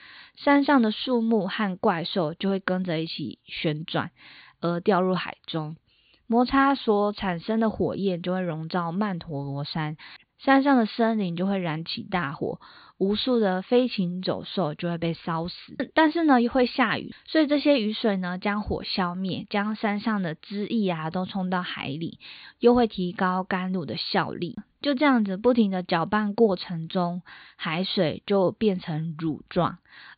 ，山上的树木和怪兽就会跟着一起旋转，而掉入海中。摩擦所产生的火焰就会笼罩曼陀罗山。山上的森林就会燃起大火，无数的飞禽走兽就会被烧死、嗯。但是呢，又会下雨，所以这些雨水呢，将火消灭，将山上的枝叶啊都冲到海里，又会提高甘露的效力。就这样子不停的搅拌过程中，海水就变成乳状